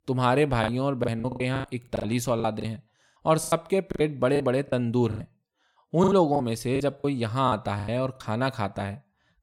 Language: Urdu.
تمہارے بھائیوں اور بہنوں کے یہاں اکتالیس اولادیں ہیں اور سب کے پیٹ بڑے بڑے, بڑے تندور ہیں ان لوگوں میں سے جب کوئی یہاں آتا ہے اور کھانا کھاتا ہے